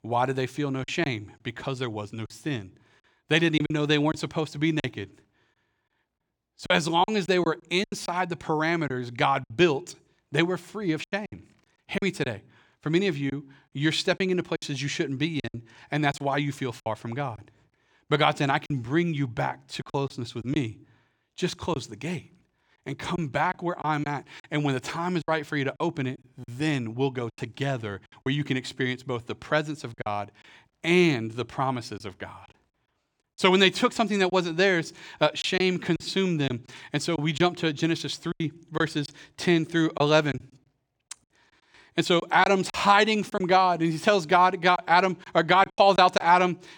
why did they feel no shame because there was no sin they didn't even know they weren't supposed to be naked so as long as they were inside the parameters god built they were free of shame hear me today for many of you you're stepping into places you shouldn't be in and that's why you feel far from god but god said i can bring you back to closeness with me just close the gate and come back where I'm at. And when the time is right for you to open it, then we'll go together where you can experience both the presence of God and the promises of God. So when they took something that wasn't theirs, uh, shame consumed them. And so we jump to Genesis 3, verses 10 through 11. And so Adam's hiding from God. And he tells God, God Adam, or God calls out to Adam,